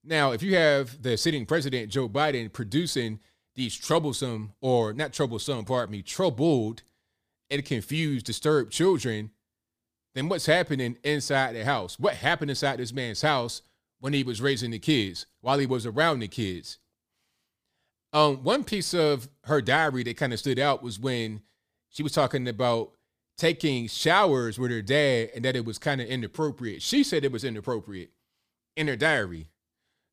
Now, if you have the sitting president Joe Biden producing these troublesome or not troublesome, pardon me, troubled and confused, disturbed children, then what's happening inside the house? What happened inside this man's house when he was raising the kids, while he was around the kids? Um, one piece of her diary that kind of stood out was when she was talking about taking showers with her dad and that it was kind of inappropriate. She said it was inappropriate in her diary.